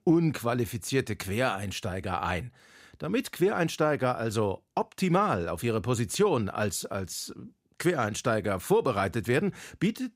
unqualifizierte Quereinsteiger ein? Damit Quereinsteiger also optimal auf ihre Position als als Quereinsteiger vorbereitet werden, bietet